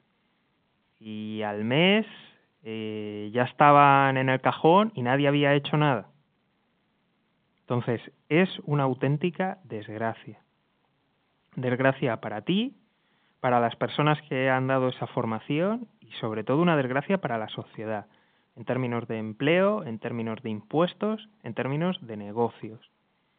y al mes eh, ya estaban en el cajón y nadie había hecho nada. Entonces, es una auténtica desgracia. Desgracia para ti, para las personas que han dado esa formación y sobre todo una desgracia para la sociedad. En términos de empleo, en términos de impuestos, en términos de negocios.